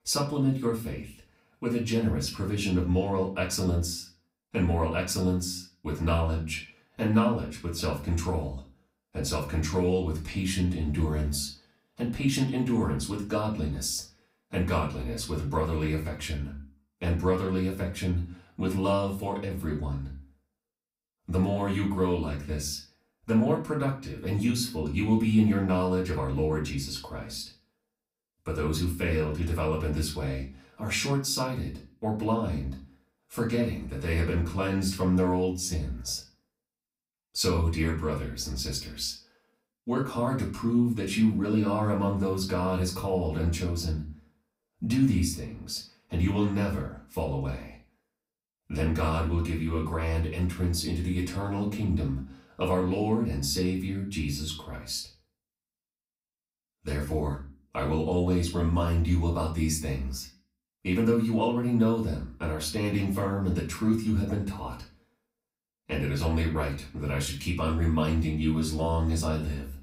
Supplement your faith with a generous provision of moral excellence, and moral excellence with knowledge, and knowledge with self control, and self control with patient endurance, and patient endurance with godliness, and godliness with brotherly affection, and brotherly affection with love for everyone. The more you grow like this, the more productive and useful you will be in your knowledge of our Lord Jesus Christ. But those who fail to develop in this way are short sighted or blind, forgetting that they have been cleansed from their old sins. So, dear brothers and sisters, work hard to prove that you really are among those God has called and chosen. Do these things, and you will never fall away. Then God will give you a grand entrance into the eternal kingdom. Of our Lord and Savior Jesus Christ. Therefore, I will always remind you about these things, even though you already know them and are standing firm in the truth you have been taught. And it is only right that I should keep on reminding you as long as I live.